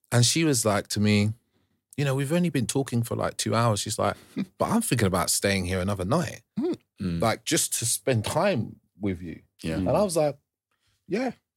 and she was like to me, you know, we've only been talking for like two hours. She's like, but I'm thinking about staying here another night, mm. Mm. like just to spend time with you. Yeah, and I was like, yeah,